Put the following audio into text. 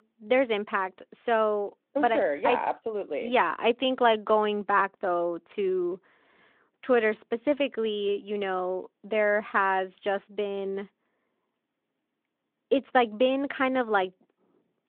there's impact so oh, but sure. I, yeah I, absolutely yeah i think like going back though to Twitter specifically you know there has just been it's like been kind of like